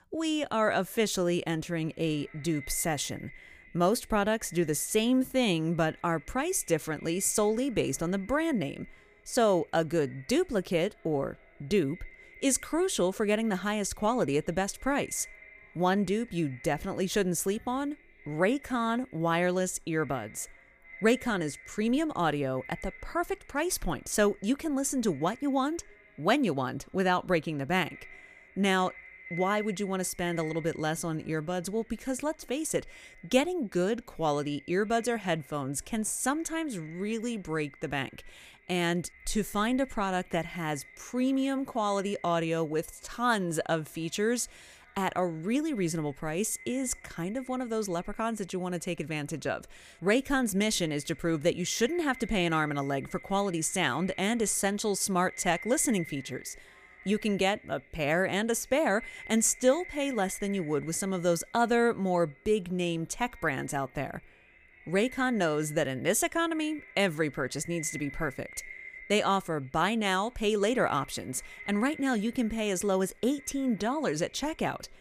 we are officially entering a dupe session. Most products do the same thing but are priced differently solely based on the brand name. So, a good duplicate or dupe is crucial for getting the highest quality at the best price. One dupe you definitely shouldn't sleep on: Raycon wireless earbuds. Raycon is premium audio at the perfect price point, so you can listen to what you want, when you want, without breaking the bank. Now, why would you want to spend a little bit less on earbuds? Well, because let's face it, getting good quality earbuds or headphones can sometimes really break the bank. And to find a product that has premium quality audio with tons of features, at a really reasonable price, is kind of one of those leprechauns that you want to take advantage of. Raycon's mission is to prove that you shouldn't have to pay an arm and a leg for quality sound and essential smart tech listening features. You can get a pair and a spare and still pay less than you would with some of those other, more big name tech brands out there. Raycon knows that in this economy, every purchase needs to be perfect. They offer buy now, pay later options, and right now you can pay as low as $18 at checkout.